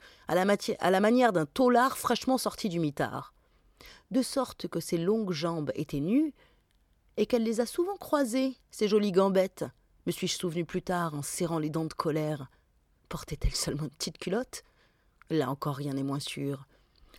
à la, mati- à la manière d'un tollard fraîchement sorti du mitard, de sorte que ses longues jambes étaient nues, et qu'elle les a souvent croisées, ces jolies gambettes. Me suis-je souvenu plus tard en serrant les dents de colère Portait-elle seulement une petite culotte Là encore, rien n'est moins sûr.